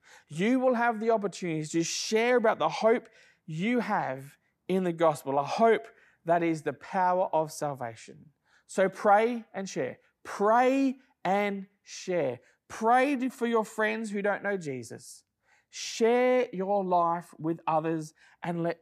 you will have the opportunity to share about the hope you have in the gospel, a hope that is the power of salvation. So pray and share. Pray and share. Pray for your friends who don't know Jesus. Share your life with others and let